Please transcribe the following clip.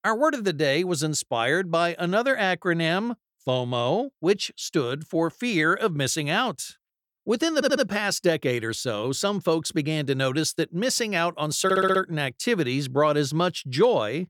Our word of the day was inspired by another acronym, FOMO, which stood for fear of missing out. Within the past decade or so, some folks began to notice that missing out on certain activities brought as much joy